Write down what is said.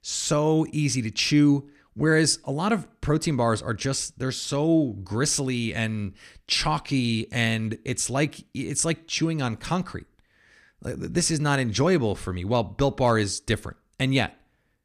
so easy to chew whereas a lot of protein bars are just they're so gristly and chalky and it's like it's like chewing on concrete this is not enjoyable for me well built bar is different and yet